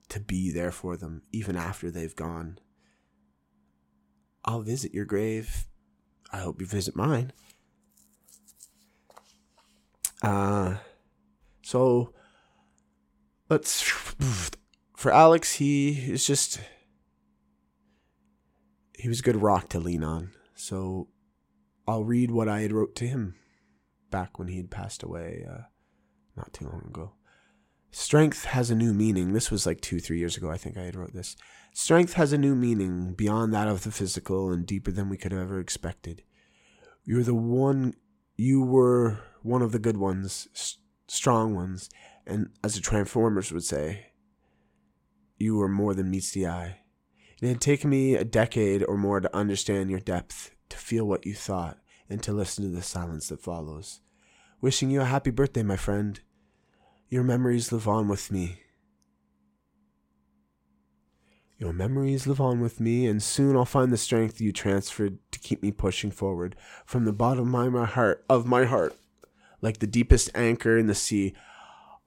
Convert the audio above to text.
to be there for them even after they've gone i'll visit your grave i hope you visit mine uh, so let's. For Alex, he is just—he was a good rock to lean on. So, I'll read what I had wrote to him back when he had passed away. Uh, not too long ago. Strength has a new meaning. This was like two, three years ago. I think I had wrote this. Strength has a new meaning beyond that of the physical and deeper than we could have ever expected. You're the one. You were. One of the good ones, st- strong ones, and as the Transformers would say, you were more than meets the eye. It had taken me a decade or more to understand your depth, to feel what you thought, and to listen to the silence that follows. Wishing you a happy birthday, my friend. Your memories live on with me. Your memories live on with me, and soon I'll find the strength you transferred to keep me pushing forward from the bottom of my heart, of my heart. Like the deepest anchor in the sea,